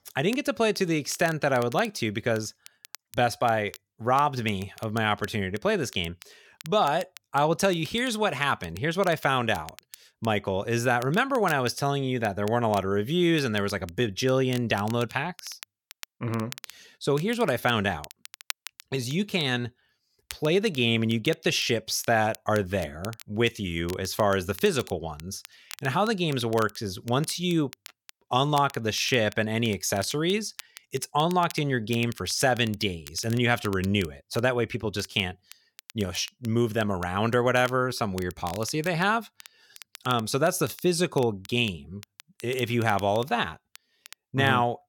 I didn't get to play it to the extent that I would like to because Best Buy robbed me of my opportunity to play this game. But I will tell you: here's what happened. Here's what I found out, Michael: is that remember when I was telling you that there weren't a lot of reviews and there was like a bajillion download packs? Mm-hmm. So here's what I found out: is you can play the game and you get the ships that are there with you as far as the physical ones. And how the games works is once you unlock the ship and any accessories it's unlocked in your game for seven days and then you have to renew it so that way people just can't you know sh- move them around or whatever some weird policy they have um so that's the physical game if you have all of that mm-hmm. now